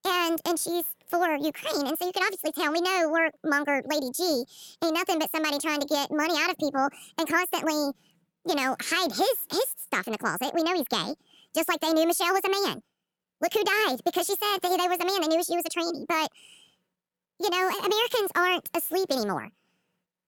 and and she's for Ukraine. and so you could obviously tell we know we monger lady G ain't nothing but somebody trying to get money out of people and constantly, you know, hide his his stuff in the closet. We know he's gay, just like they knew Michelle was a man. Look who died because she said that he was a man. They knew she was a trainee, but you know, Americans aren't asleep anymore.